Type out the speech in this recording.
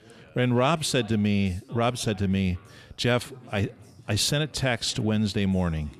And Rob said to me Rob said to me, Jeff, I I sent a text Wednesday morning